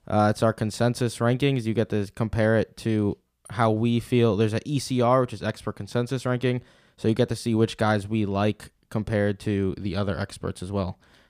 uh, it's our consensus rankings you get to compare it to how we feel there's an ecr which is expert consensus ranking so you get to see which guys we like compared to the other experts as well